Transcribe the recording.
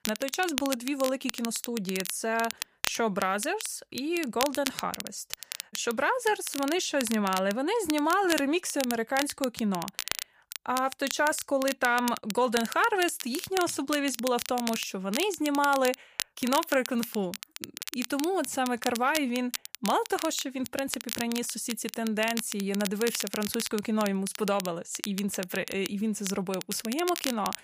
На той час були дві великі кіностудії: це Show Brothers і Голден Харвест. Шо Бразерс, вони що знімали? Вони знімали ремікси американського кіно. А в той час, коли там Голден Харвест, їхня особливість була в тому, що вони знімали кіно кунг конфу. І тому от саме Карвай він, мало того, що він, в принципі, приніс усі ці тенденції, надивився французькою кіно йому сподобалось, і він, це, і він це зробив у своєму кіно.